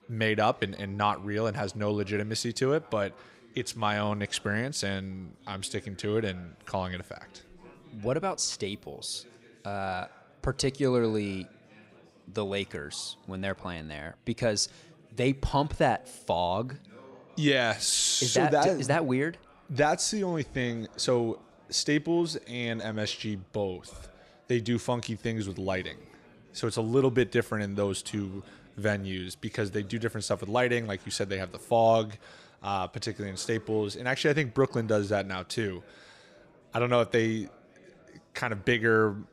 made up and, and not real and has no legitimacy to it. But it's my own experience, and I'm sticking to it and calling it a fact. What about staples, uh, particularly? the Lakers when they're playing there because they pump that fog. Yes. Yeah, so is, that, that, is that weird? That's the only thing. So Staples and MSG both, they do funky things with lighting. So it's a little bit different in those two venues because they do different stuff with lighting. Like you said, they have the fog, uh, particularly in Staples. And actually, I think Brooklyn does that now too. I don't know if they kind of bigger